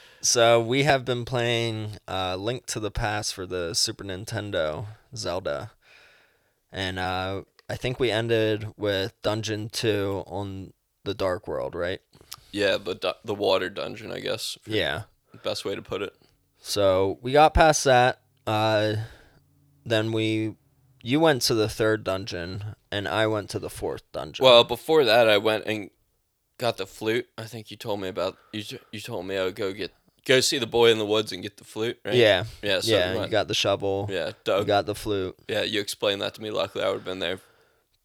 So, we have been playing uh Link to the Past for the Super Nintendo Zelda. And uh I think we ended with Dungeon 2 on the Dark World, right? Yeah, but du- the water dungeon, I guess. Yeah. The best way to put it. So, we got past that. Uh Then, we, you went to the third dungeon. And I went to the fourth dungeon. Well, before that, I went and got the flute. I think you told me about you. You told me I would go get go see the boy in the woods and get the flute, right? Yeah, yeah. Yeah, you got the shovel. Yeah, dug. Got the flute. Yeah, you explained that to me. Luckily, I would have been there.